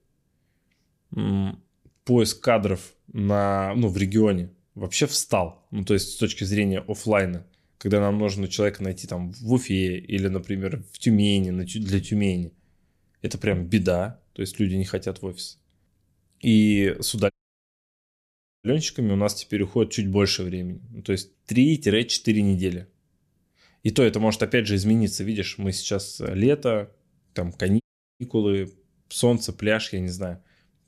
Поиск кадров на, ну, в регионе вообще встал. Ну, то есть с точки зрения офлайна, когда нам нужно человека найти там в Уфе или, например, в Тюмени, для Тюмени. Это прям беда, то есть люди не хотят в офис. И с удаленщиками у нас теперь уходит чуть больше времени, то есть 3-4 недели. И то это может опять же измениться, видишь, мы сейчас лето, там каникулы, солнце, пляж, я не знаю.